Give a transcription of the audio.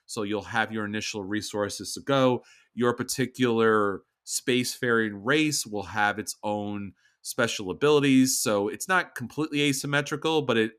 So you'll have your initial resources to go. Your particular spacefaring race will have its own special abilities. So it's not completely asymmetrical, but it